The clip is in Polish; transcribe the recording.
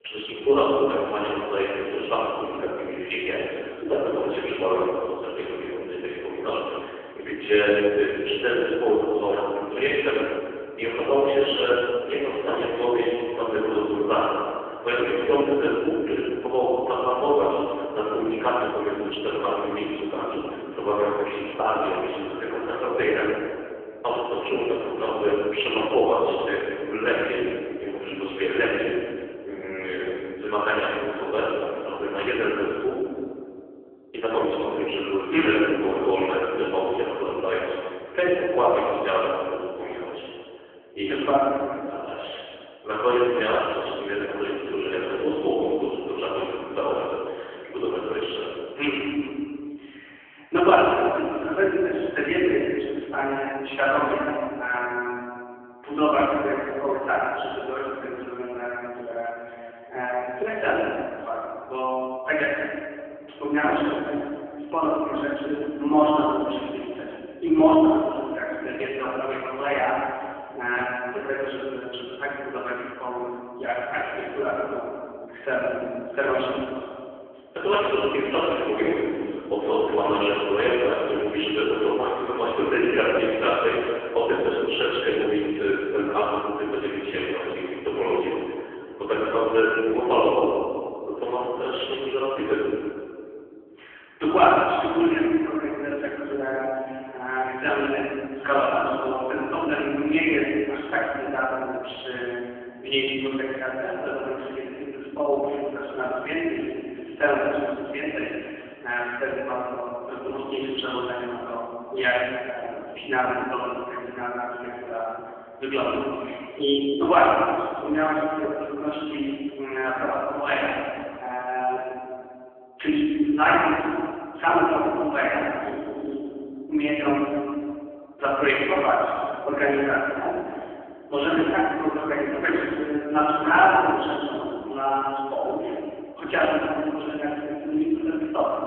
czy też struktura oprogramowania oddaje strukturę szlaków komunikacyjnych w firmie, co tak naprawdę się przekłada na tą strukturę organizacyjną, o której tutaj wspominasz, gdzie cztery zespoły pracowały nad jednym projektem i okazało się, że nie są w stanie dowieść poprawnego rozwiązania. Pojawił się piąty zespół, który próbował zapanować nad komunikacją pomiędzy czterema innymi usługami, wprowadzając jakieś sagi, jakieś procesy kompensacyjne, a wystarczyło tak naprawdę przemapować lepiej, nie mówię, że właściwie lepiej, wymagania biznesowe tak naprawdę na jeden zespół i zapomnieć o tym, że były mhm. cztery zespoły wolne, które mogły się akurat zająć tym dokładnie podziałem, o którym wspomniałeś. I... Dokładnie tak. Weź. Na koniec dnia, czy w sumie na koniec wdrożenia, trochę było smutno, bo to wszystko trzeba było niestety zaorać i budować to jeszcze raz. Mm-hmm. No właśnie, ale wyposażeni też w tę wiedzę, jesteśmy w stanie świadomie budować swoje zespoły tak, żeby dojść do tego rozwiązania, które, które chcemy de facto. Bo tak jak wspomniałeś, pewnie sporo z tych rzeczy można było przewidzieć wcześniej i można wykorzystać tę wiedzę o prawie Conway'a do tego, żeby, żeby tak zbudować zespoły jak architektura, którą chcemy, chcemy osiągnąć. A to właśnie, to od jakiegoś czasu się mówi o tym odwrotnym manewrze Conwaya, tak? który mówi, żeby dopasowywać to delikatnie inaczej. O tym też troszeczkę mówi ten aspekt, o którym będziemy dzisiaj rozmawiać, czyli Team Topologies, bo tak naprawdę długofalowo to, to ma strasznie dużo racji bytu. Dokładnie, szczególnie w tych organizacjach, które chcemy, Skalować, bo ten problem nie jest aż taki wydatny przy mniejszych organizacjach, ale w momencie, kiedy tych zespołów zaczyna być więcej, kiedy tych systemów zaczyna być więcej, wtedy ma to coraz to mocniejsze przełożenie na to, jak finalny produkt, jak finalna architektura wygląda. I no właśnie, wspomniałeś o tej odwrotności prawa Conwaya. Czyli znając samo prawo Conwaya i, i, i umiejąc Zaprojektować organizację. Możemy tak to zorganizować, żeby naturalną rzeczą dla zespołów. Chociażby było tworzenie architektury mikroserwisowej